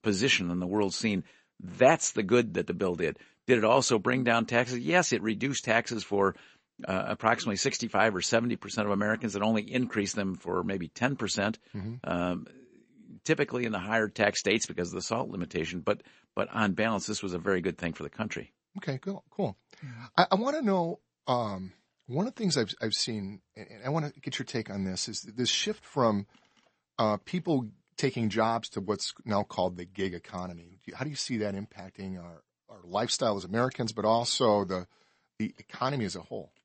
position in the world scene that's the good that the bill did did it also bring down taxes yes it reduced taxes for uh, approximately 65 or 70 percent of americans and only increased them for maybe 10 percent mm-hmm. um, Typically in the higher tax states because of the salt limitation, but but on balance this was a very good thing for the country. Okay, cool, cool. Mm-hmm. I, I want to know um, one of the things I've I've seen, and I want to get your take on this: is this shift from uh, people taking jobs to what's now called the gig economy? How do you see that impacting our, our lifestyle as Americans, but also the the economy as a whole?